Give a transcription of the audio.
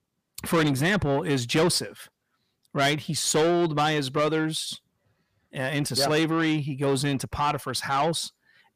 for an example is joseph right he's sold by his brothers into yep. slavery he goes into potiphar's house